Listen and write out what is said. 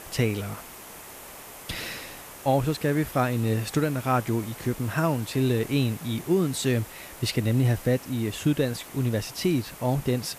Taler. Og så skal vi fra en studenterradio i København til en i Odense. Vi skal nemlig have fat i Syddansk Universitet og dens